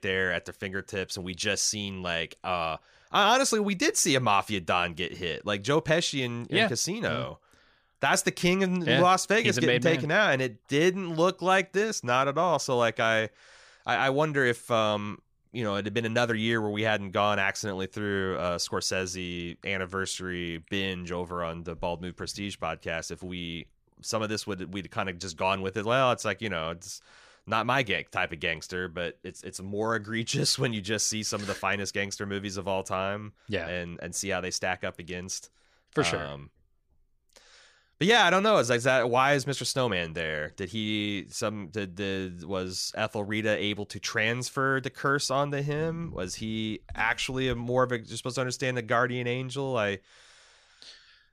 there at the fingertips and we just seen like uh I honestly we did see a mafia don get hit like Joe Pesci in yeah. Casino yeah. that's the king of yeah. Las Vegas getting taken man. out and it didn't look like this not at all so like I I wonder if. um you know it'd have been another year where we hadn't gone accidentally through a scorsese anniversary binge over on the bald Move prestige podcast if we some of this would we'd kind of just gone with it well it's like you know it's not my gang type of gangster but it's it's more egregious when you just see some of the finest gangster movies of all time yeah. and and see how they stack up against for um, sure yeah, I don't know. Is, that, is that, why is Mister Snowman there? Did he some? Did the was Ethel Rita able to transfer the curse onto him? Was he actually a more of a, You're supposed to understand the guardian angel? I uh,